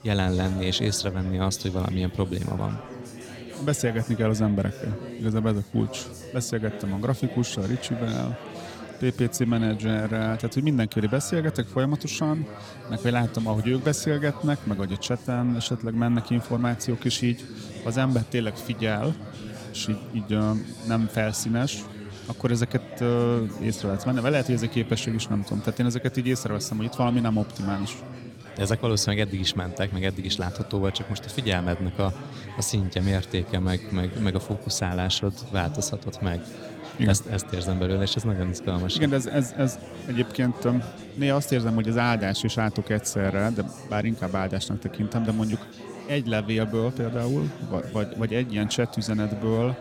jelen lenni és észrevenni azt, hogy valamilyen probléma van? Beszélgetni kell az emberekkel. Igazából ez a kulcs. Beszélgettem a grafikussal, a Richie-vel. PPC menedzserrel, tehát hogy mindenköré beszélgetek folyamatosan, meg hogy látom, ahogy ők beszélgetnek, meg vagy a seten, esetleg mennek információk, és így, ha az ember tényleg figyel, és így, így nem felszínes, akkor ezeket észre lehet venni. Lehet, hogy ez egy képesség is, nem tudom. Tehát én ezeket így észreveszem, hogy itt valami nem optimális. De ezek valószínűleg eddig is mentek, meg eddig is látható volt, csak most a figyelmednek a, a szintje, mértéke, meg, meg, meg a fókuszálásod változhatott meg. Igen. Ezt, ezt érzem belőle, és ez nagyon izgalmas. Igen, de ez, ez, ez egyébként néha azt érzem, hogy az áldás és átok egyszerre, de bár inkább áldásnak tekintem, de mondjuk egy levélből például, vagy, vagy egy ilyen cset üzenetből